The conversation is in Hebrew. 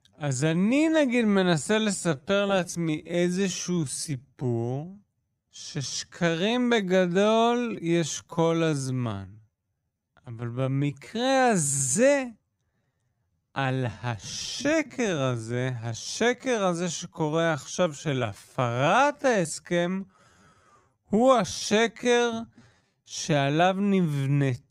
אז אני נגיד מנסה לספר okay. לעצמי איזשהו סיפור ששקרים בגדול יש כל הזמן. אבל במקרה הזה, על השקר הזה, השקר הזה שקורה עכשיו של הפרת ההסכם, הוא השקר שעליו